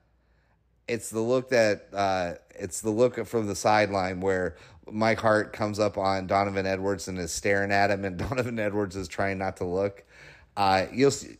it's the look that uh, it's the look from the sideline where Mike Hart comes up on Donovan Edwards and is staring at him and Donovan Edwards is trying not to look uh, you'll see.